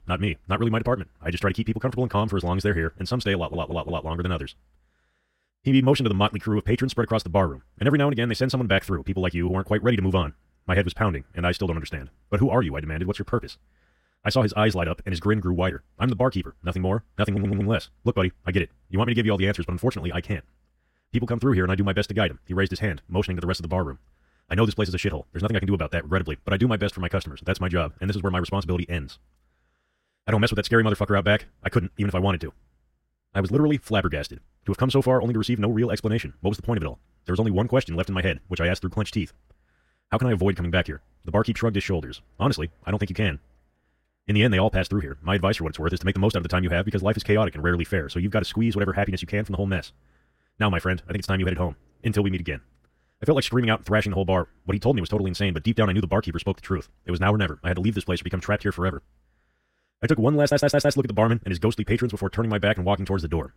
Not me, not really my department. I just try to keep people comfortable and calm for as long as they're here, and some stay a lot longer than others. He motioned to the motley crew of patrons spread across the barroom, and every now and again they send someone back through, people like you who aren't quite ready to move on. My head was pounding, and I still don't understand. But who are you? I demanded. What's your purpose? I saw his eyes light up, and his grin grew wider. I'm the barkeeper. Nothing more, nothing less. Look, buddy, I get it. You want me to give you all the answers, but unfortunately I can't. People come through here, and I do my best to guide them. He raised his hand, motioning to the rest of the barroom. I know this place is a shithole. There's nothing I can do about that, regrettably. But I do my best for my customers. That's my job. And this is where my responsibility ends. I don't mess with that scary motherfucker out back. I couldn't, even if I wanted to. I was literally flabbergasted. To have come so far only to receive no real explanation. What was the point of it all? There was only one question left in my head, which I asked through clenched teeth How can I avoid coming back here? The barkeep shrugged his shoulders. Honestly, I don't think you can. In the end, they all pass through here. My advice, for what it's worth, is to make the most out of the time you have, because life is chaotic and rarely fair. So you've got to squeeze whatever happiness you can from the whole mess. Now, my friend, I think it's time you headed home. Until we meet again. I felt like screaming out and thrashing the whole bar. What he told me was totally insane, but deep down, I knew the barkeeper spoke the truth. It was now or never. I had to leave this place or become trapped here forever. I took one last look at the barman and his ghostly patrons before turning my back and walking towards the door,